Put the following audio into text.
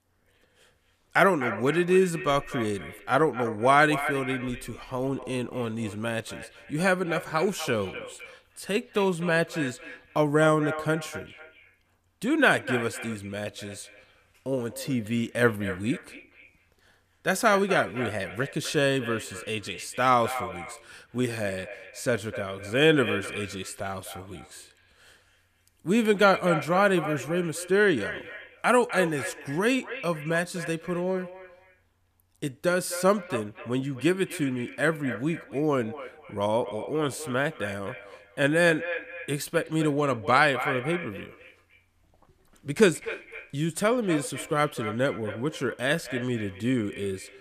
I don't know what it is about creative. I don't know why they feel they need to hone in on these matches. You have enough house shows, take those matches around the country. Do not give us these matches on TV every week. That's how we got. We had Ricochet versus AJ Styles for weeks. We had Cedric Alexander versus AJ Styles for weeks. We even got Andrade versus Rey Mysterio. I don't, and it's great of matches they put on. It does something when you give it to me every week on Raw or on SmackDown and then expect me to want to buy it for the pay per view because you telling me to subscribe to the network, what you're asking me to do is